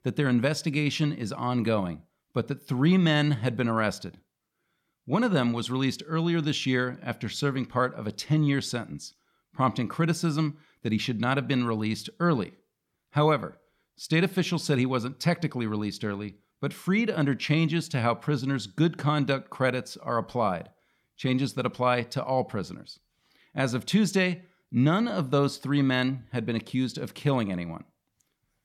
that their investigation is ongoing, but that three men had been arrested. One of them was released earlier this year after serving part of a 10 year sentence, prompting criticism that he should not have been released early. However, state officials said he wasn't technically released early. But freed under changes to how prisoners' good conduct credits are applied, changes that apply to all prisoners. As of Tuesday, none of those three men had been accused of killing anyone.